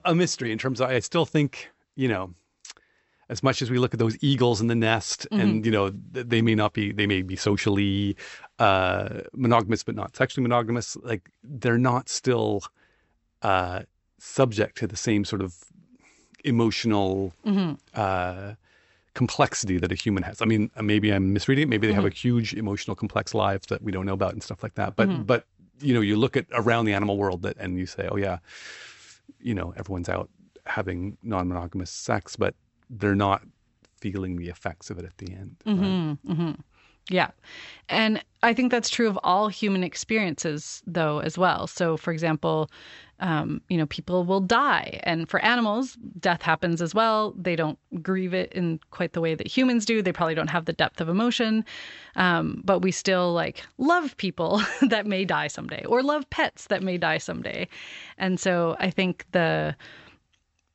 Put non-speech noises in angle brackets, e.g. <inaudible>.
a mystery in terms of I still think, you know, as much as we look at those eagles in the nest mm-hmm. and, you know, they may not be, they may be socially uh, monogamous, but not sexually monogamous, like they're not still uh, subject to the same sort of emotional mm-hmm. uh, complexity that a human has. I mean, maybe I'm misreading it. Maybe they mm-hmm. have a huge emotional complex life that we don't know about and stuff like that. But, mm-hmm. but, you know you look at around the animal world that, and you say oh yeah you know everyone's out having non-monogamous sex but they're not feeling the effects of it at the end mm-hmm. Right? Mm-hmm yeah and i think that's true of all human experiences though as well so for example um you know people will die and for animals death happens as well they don't grieve it in quite the way that humans do they probably don't have the depth of emotion um, but we still like love people <laughs> that may die someday or love pets that may die someday and so i think the